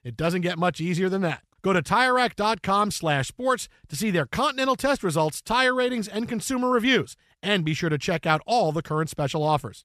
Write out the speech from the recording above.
It doesn't get much easier than that. Go to TireRack.com/sports to see their Continental test results, tire ratings, and consumer reviews, and be sure to check out all the current special offers.